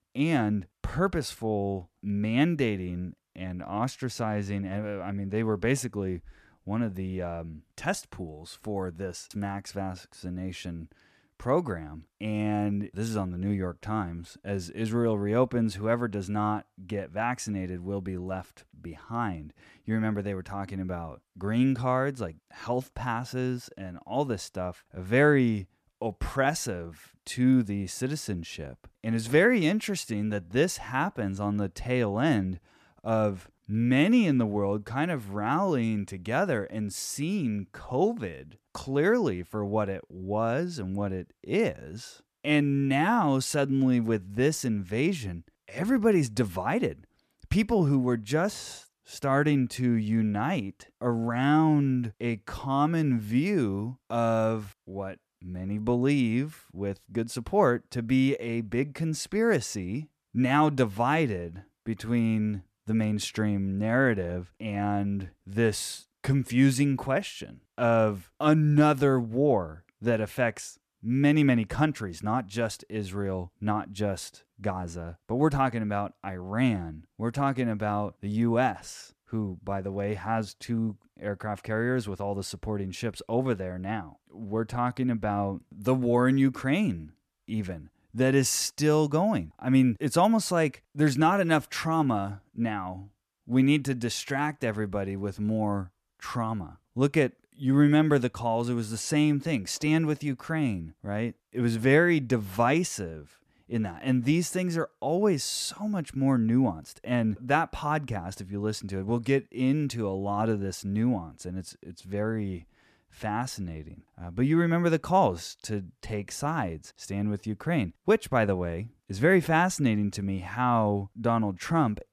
and purposeful mandating and ostracizing. And I mean, they were basically one of the um, test pools for this max vaccination. Program, and this is on the New York Times as Israel reopens, whoever does not get vaccinated will be left behind. You remember, they were talking about green cards like health passes and all this stuff very oppressive to the citizenship. And it's very interesting that this happens on the tail end of. Many in the world kind of rallying together and seeing COVID clearly for what it was and what it is. And now, suddenly, with this invasion, everybody's divided. People who were just starting to unite around a common view of what many believe, with good support, to be a big conspiracy, now divided between. The mainstream narrative and this confusing question of another war that affects many, many countries, not just Israel, not just Gaza, but we're talking about Iran. We're talking about the US, who, by the way, has two aircraft carriers with all the supporting ships over there now. We're talking about the war in Ukraine, even that is still going i mean it's almost like there's not enough trauma now we need to distract everybody with more trauma look at you remember the calls it was the same thing stand with ukraine right it was very divisive in that and these things are always so much more nuanced and that podcast if you listen to it will get into a lot of this nuance and it's it's very Fascinating. Uh, but you remember the calls to take sides, stand with Ukraine, which, by the way, is very fascinating to me how Donald Trump